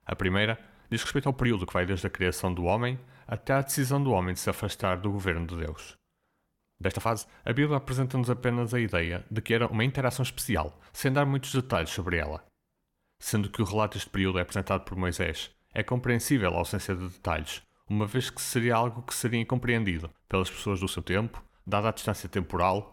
A primeira diz respeito ao período que vai desde a criação do homem até a decisão do homem de se afastar do governo de Deus. Desta fase, a Bíblia apresenta-nos apenas a ideia de que era uma interação especial, sem dar muitos detalhes sobre ela. Sendo que o relato deste período é apresentado por Moisés, é compreensível a ausência de detalhes. Uma vez que seria algo que seria compreendido pelas pessoas do seu tempo, dada a distância temporal